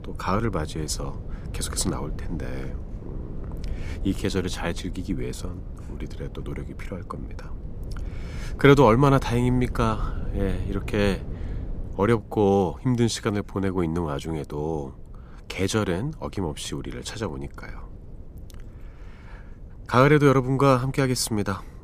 가을을 맞이해서 계속해서 나올 텐데 음, 이 계절을 잘 즐기기 위해선 우리들의 또 노력이 필요할 겁니다. 그래도 얼마나 다행입니까? 예, 이렇게 어렵고 힘든 시간을 보내고 있는 와중에도 계절은 어김없이 우리를 찾아오니까요. 가을에도 여러분과 함께하겠습니다.